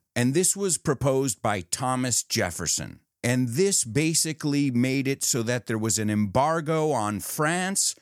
And this was proposed by Thomas Jefferson. And this basically made it so that there was an embargo on France